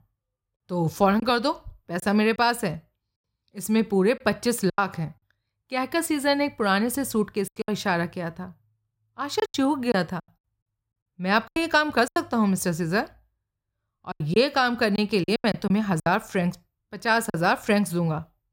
तो फौरन कर दो पैसा मेरे पास है इसमें पूरे पच्चीस लाख हैं कहकर सीजर ने एक पुराने से सूट की के और इशारा किया था आशा चुहक गया था मैं आपका यह काम कर सकता हूं मिस्टर सीजर और यह काम करने के लिए मैं तुम्हें हजार फ्रेंस पचास हजार फ्रेंस दूंगा